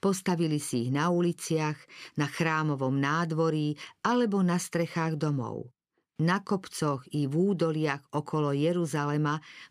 Postavili si ich na uliciach, na chrámovom nádvorí alebo na strechách domov. Na kopcoch i v údoliach okolo Jeruzalema